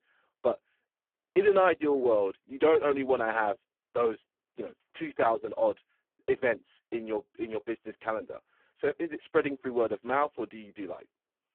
but in an ideal world you don't only want to have those you know 2000 odd events in your in your business calendar so is it spreading through word of mouth or do you do like